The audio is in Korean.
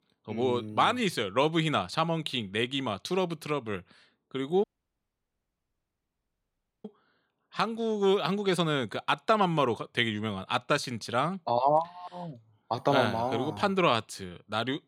러브희나, 샤먼킹, 네기마, 러브 히나, 샤먼 킹, 네기마, 트러브 트러블 그리고 한국 한국에서는 그 아따맘마로 되게 유명한 아따신치랑 아~ 아따맘마 예, 그리고 판드라하트 나류